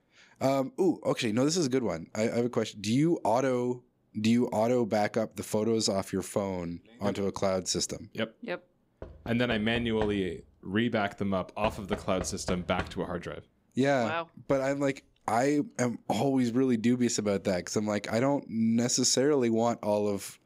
Um ooh, okay. No, this is a good one. I, I have a question. Do you auto do you auto back up the photos off your phone yep. onto a cloud system? Yep. Yep. And then I manually reback them up off of the cloud system back to a hard drive. Yeah. Wow. But I'm like I am always really dubious about that cuz I'm like I don't necessarily want all of